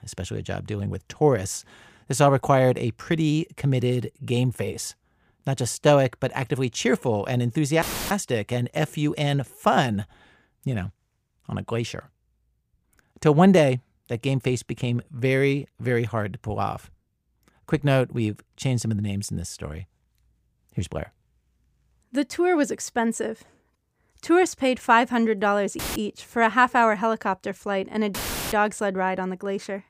especially a job dealing with tourists this all required a pretty committed game face not just stoic but actively cheerful and enthusiastic and f u n fun you know on a glacier till one day that game face became very very hard to pull off quick note we've changed some of the names in this story here's Blair the tour was expensive Tourists paid $500 each for a half hour helicopter flight and a dog sled ride on the glacier.